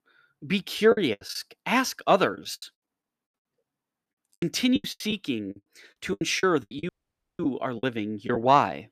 be curious ask others continue seeking to ensure that you are living your why